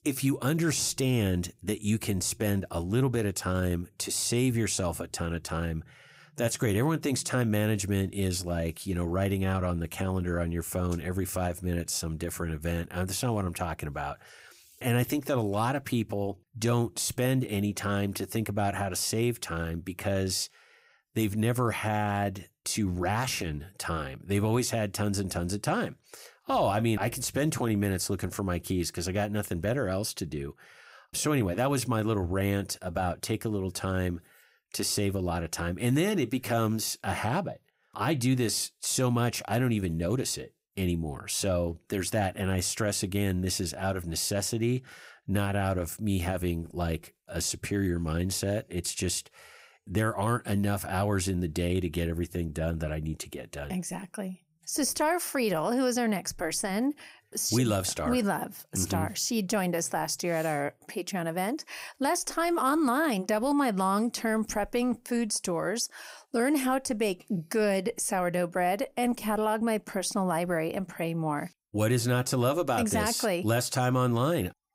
if you understand that you can spend a little bit of time to save yourself a ton of time, that's great. Everyone thinks time management is like, you know, writing out on the calendar on your phone every five minutes some different event. That's not what I'm talking about. And I think that a lot of people don't spend any time to think about how to save time because. They've never had to ration time. They've always had tons and tons of time. Oh, I mean, I could spend 20 minutes looking for my keys because I got nothing better else to do. So, anyway, that was my little rant about take a little time to save a lot of time. And then it becomes a habit. I do this so much, I don't even notice it anymore. So, there's that. And I stress again, this is out of necessity, not out of me having like a superior mindset. It's just, there aren't enough hours in the day to get everything done that I need to get done. Exactly. So, Star Friedel, who is our next person. She, we love Star. We love mm-hmm. Star. She joined us last year at our Patreon event. Less time online, double my long term prepping food stores, learn how to bake good sourdough bread, and catalog my personal library and pray more. What is not to love about exactly. this? Exactly. Less time online.